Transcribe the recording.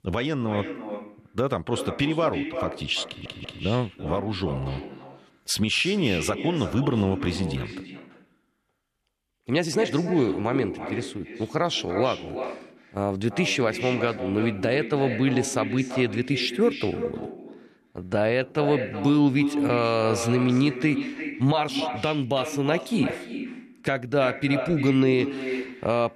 военного, да, там просто переворота, фактически да, вооруженного смещения законно выбранного президента. И меня здесь, знаешь, другой момент интересует. Ну хорошо, ладно. В 2008 году, но ведь до этого были события 2004 года. До этого был ведь э, знаменитый марш Донбасса на Киев, когда перепуганные э,